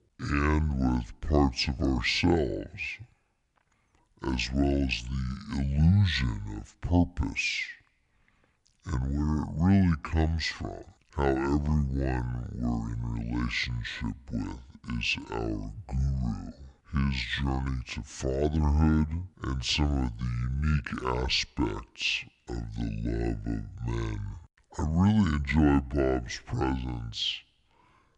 and with parts of ourselves as well as the illusion of purpose and where it really comes from, how everyone we're in relationship with is our guru, his journey to fatherhood, and some of the unique aspects of the love of men. I really enjoy Bob's presence,